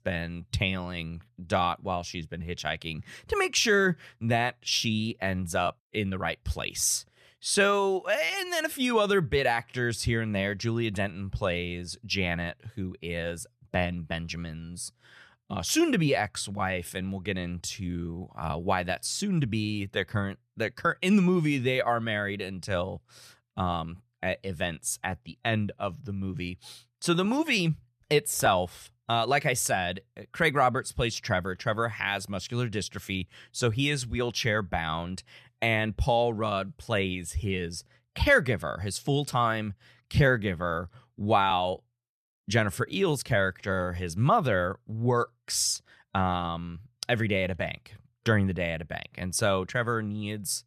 been tailing Dot while she's been hitchhiking to make sure that she ends up in the right place. So, and then a few other bit actors here and there. Julia Denton plays Janet, who is Ben Benjamin's. Uh, soon to be ex wife, and we'll get into uh, why that's soon to be their current. Their cur- in the movie, they are married until um, at events at the end of the movie. So, the movie itself, uh, like I said, Craig Roberts plays Trevor. Trevor has muscular dystrophy, so he is wheelchair bound, and Paul Rudd plays his caregiver, his full time caregiver, while. Jennifer Eels' character his mother works um, every day at a bank during the day at a bank and so Trevor needs